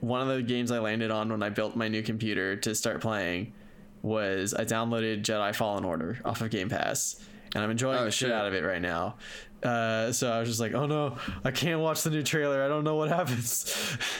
One of the games I landed on when I built my new computer to start playing was I downloaded Jedi Fallen Order off of Game Pass. And I'm enjoying oh, the shit, shit out of it right now. Uh, so I was just like, oh no, I can't watch the new trailer. I don't know what happens.